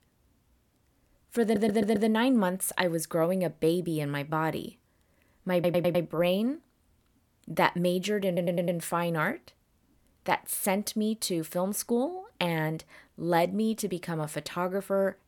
For the nine months I was growing a baby in my body, my brain, that majored in fine art, that sent me to film school and led me to become a photographer,